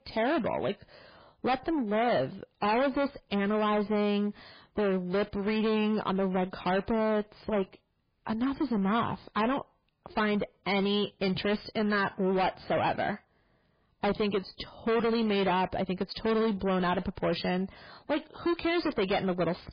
terrible. Like, let them live. All of this analyzing, their lip reading on the red carpets, like, enough is enough. I don't find any interest in that whatsoever. I think it's totally made up. I think it's totally blown out of proportion. Like who cares if they get in a little